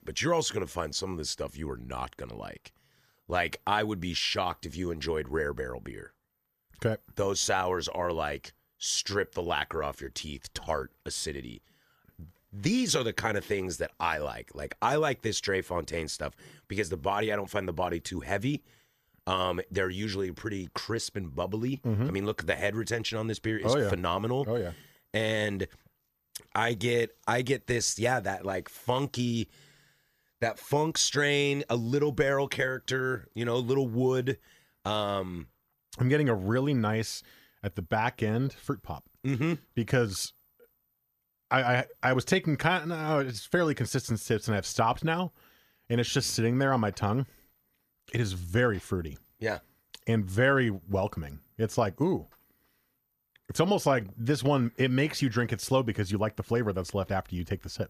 but you're also going to find some of this stuff you are not gonna like like I would be shocked if you enjoyed rare barrel beer Okay. Those sours are like strip the lacquer off your teeth, tart acidity. These are the kind of things that I like. Like I like this Dre Fontaine stuff because the body, I don't find the body too heavy. Um, they're usually pretty crisp and bubbly. Mm-hmm. I mean, look at the head retention on this beer is oh, yeah. phenomenal. Oh yeah, and I get I get this yeah that like funky that funk strain, a little barrel character, you know, a little wood. Um I'm getting a really nice at the back end fruit pop mm-hmm. because I, I I was taking kind of it's fairly consistent sips and I've stopped now and it's just sitting there on my tongue. It is very fruity, yeah, and very welcoming. It's like ooh, it's almost like this one. It makes you drink it slow because you like the flavor that's left after you take the